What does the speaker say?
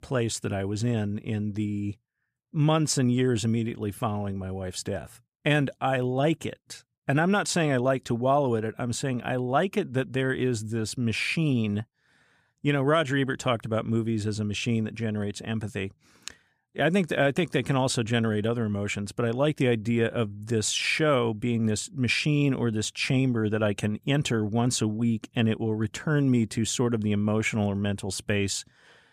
place that I was in in the months and years immediately following my wife's death. And I like it. And I'm not saying I like to wallow at it, I'm saying I like it that there is this machine. You know, Roger Ebert talked about movies as a machine that generates empathy. I think, th- I think they can also generate other emotions, but I like the idea of this show being this machine or this chamber that I can enter once a week and it will return me to sort of the emotional or mental space